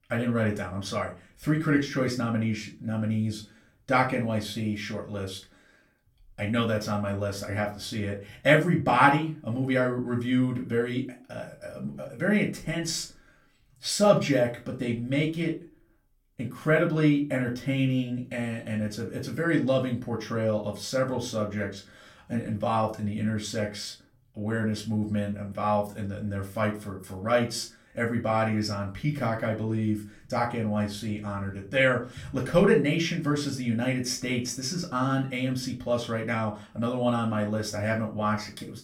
i didn't write it down i'm sorry three critics choice nominees nominees doc nyc short list i know that's on my list i have to see it everybody a movie i reviewed very uh a very intense subject but they make it Incredibly entertaining, and, and it's a it's a very loving portrayal of several subjects involved in the intersex awareness movement, involved in, the, in their fight for, for rights. Everybody is on Peacock, I believe. Doc NYC honored it there. Lakota Nation versus the United States. This is on AMC Plus right now. Another one on my list. I haven't watched it. It was